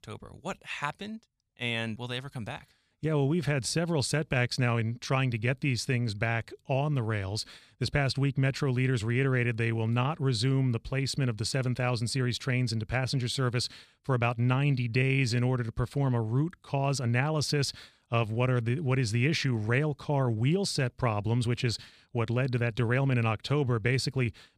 What happened and will they ever come back? Yeah, well, we've had several setbacks now in trying to get these things back on the rails. This past week, Metro leaders reiterated they will not resume the placement of the 7,000 series trains into passenger service for about 90 days in order to perform a root cause analysis. Of what are the what is the issue, rail car wheel set problems, which is what led to that derailment in October. Basically,